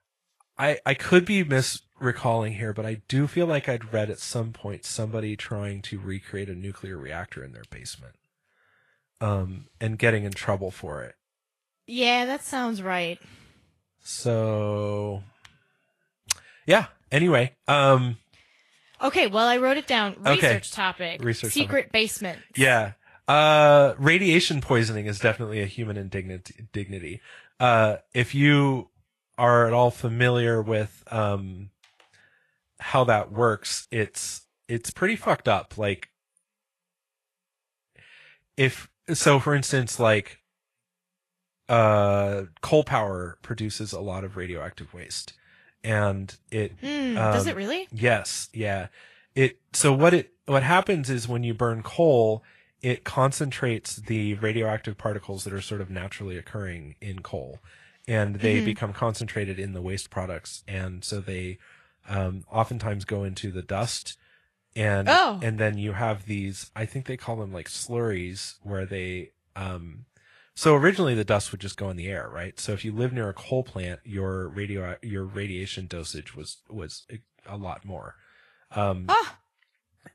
I I could be misrecalling here but I do feel like I'd read at some point somebody trying to recreate a nuclear reactor in their basement um, and getting in trouble for it yeah that sounds right so. Yeah. Anyway. Um, okay. Well, I wrote it down. Research okay. topic. Research secret basement. Yeah. Uh, radiation poisoning is definitely a human indignity. Uh, if you are at all familiar with um, how that works, it's it's pretty fucked up. Like, if so, for instance, like uh, coal power produces a lot of radioactive waste. And it mm, um, does it really? Yes, yeah. It so what it what happens is when you burn coal, it concentrates the radioactive particles that are sort of naturally occurring in coal, and they mm-hmm. become concentrated in the waste products, and so they um, oftentimes go into the dust, and oh. and then you have these. I think they call them like slurries, where they. Um, so originally, the dust would just go in the air, right, so if you live near a coal plant, your radio your radiation dosage was was a lot more um oh.